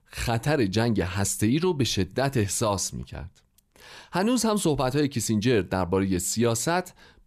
خطر جنگ ای رو به شدت احساس می کرد. هنوز هم صحبت های کیسینجر درباره سیاست